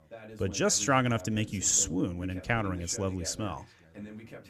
but just strong enough to make you swoon when encountering its lovely smell.